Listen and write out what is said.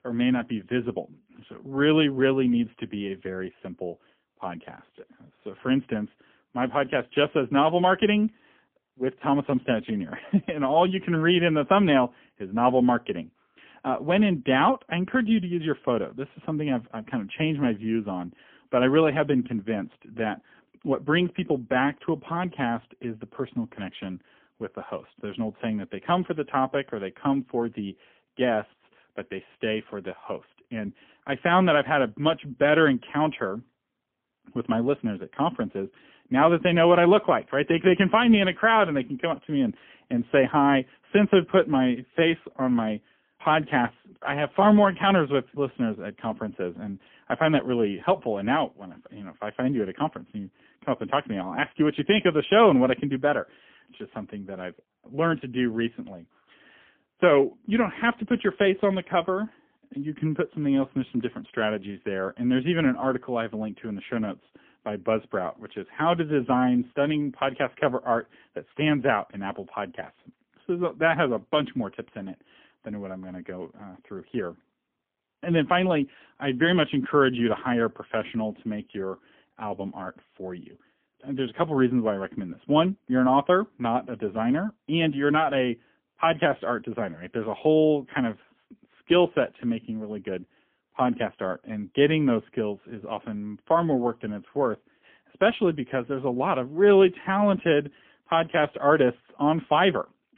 or may not be visible. So it really really needs to be a very simple podcast. So for instance, my podcast just says Novel Marketing with Thomas Umstead Jr., and all you can read in the thumbnail is novel marketing. Uh, when in doubt, I encourage you to use your photo. This is something I've, I've kind of changed my views on, but I really have been convinced that what brings people back to a podcast is the personal connection with the host. There's an old saying that they come for the topic or they come for the guests, but they stay for the host. And I found that I've had a much better encounter with my listeners at conferences, now that they know what I look like, right? They, they can find me in a crowd and they can come up to me and, and say hi. Since I've put my face on my podcasts, I have far more encounters with listeners at conferences, and I find that really helpful. And now, when I, you know, if I find you at a conference and you come up and talk to me, I'll ask you what you think of the show and what I can do better. It's just something that I've learned to do recently. So you don't have to put your face on the cover. You can put something else, and there's some different strategies there. And there's even an article I have a link to in the show notes by Buzzsprout, which is "How to Design Stunning Podcast Cover Art That Stands Out in Apple Podcasts." So a, that has a bunch more tips in it than what I'm going to go uh, through here. And then finally, I very much encourage you to hire a professional to make your album art for you. And there's a couple reasons why I recommend this. One, you're an author, not a designer, and you're not a Podcast art designer, right? There's a whole kind of skill set to making really good podcast art, and getting those skills is often far more work than it's worth. Especially because there's a lot of really talented podcast artists on Fiverr.